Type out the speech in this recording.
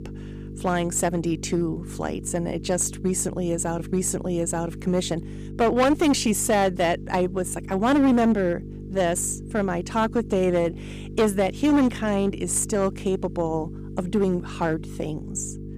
flying 72 flights and it just recently is out of recently is out of commission. But one thing she said that I was like I want to remember this for my talk with David is that humankind is still capable of doing hard things.